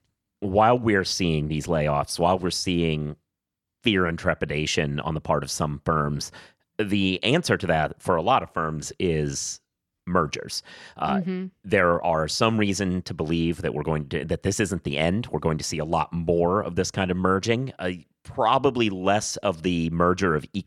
while we're seeing these layoffs, while we're seeing Fear and trepidation on the part of some firms. The answer to that for a lot of firms is mergers. Mm-hmm. Uh, there are some reason to believe that we're going to that this isn't the end. We're going to see a lot more of this kind of merging. Uh, probably less of the merger of